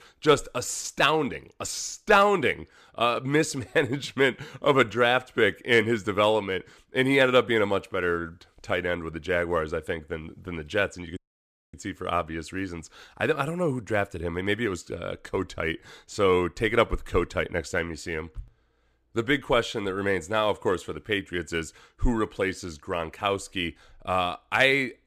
Just astounding, astounding uh, mismanagement of a draft pick in his development. And he ended up being a much better tight end with the Jaguars, I think, than than the Jets. And you can see for obvious reasons. I don't, I don't know who drafted him. Maybe it was Kotite. Uh, so take it up with Kotite next time you see him. The big question that remains now, of course, for the Patriots is who replaces Gronkowski. Uh, I